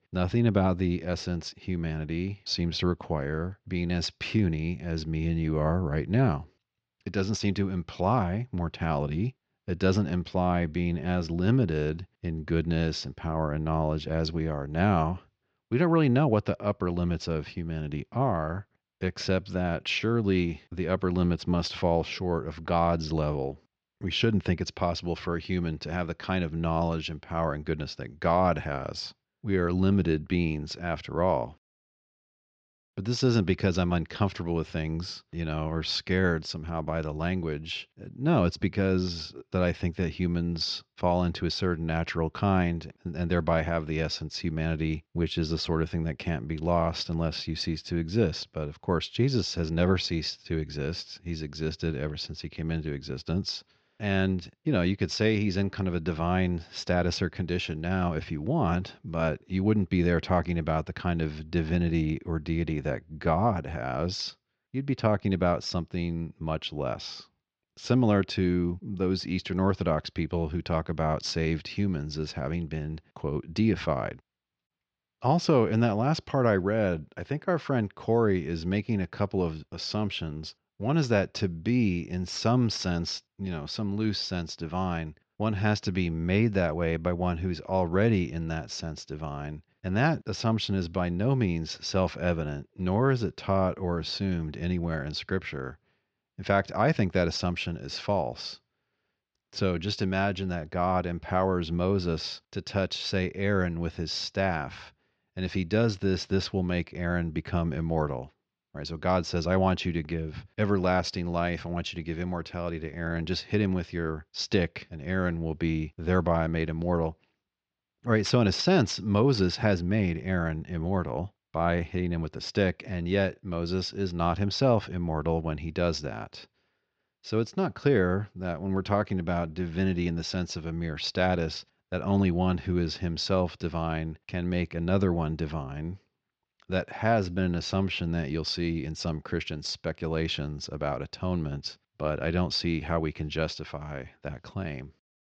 nothing about the essence humanity seems to require being as puny as me and you are right now. It doesn't seem to imply mortality, it doesn't imply being as limited in goodness and power and knowledge as we are now. We don't really know what the upper limits of humanity are. Except that surely the upper limits must fall short of God's level. We shouldn't think it's possible for a human to have the kind of knowledge and power and goodness that God has. We are limited beings after all. But this isn't because I'm uncomfortable with things, you know, or scared somehow by the language. No, it's because that I think that humans fall into a certain natural kind and thereby have the essence humanity, which is the sort of thing that can't be lost unless you cease to exist. But of course, Jesus has never ceased to exist, he's existed ever since he came into existence and you know you could say he's in kind of a divine status or condition now if you want but you wouldn't be there talking about the kind of divinity or deity that god has you'd be talking about something much less similar to those eastern orthodox people who talk about saved humans as having been quote deified also in that last part i read i think our friend corey is making a couple of assumptions one is that to be in some sense, you know, some loose sense divine, one has to be made that way by one who's already in that sense divine. And that assumption is by no means self evident, nor is it taught or assumed anywhere in Scripture. In fact, I think that assumption is false. So just imagine that God empowers Moses to touch, say, Aaron with his staff. And if he does this, this will make Aaron become immortal. Right, so god says i want you to give everlasting life i want you to give immortality to aaron just hit him with your stick and aaron will be thereby made immortal right so in a sense moses has made aaron immortal by hitting him with the stick and yet moses is not himself immortal when he does that so it's not clear that when we're talking about divinity in the sense of a mere status that only one who is himself divine can make another one divine that has been an assumption that you'll see in some Christian speculations about atonement, but I don't see how we can justify that claim.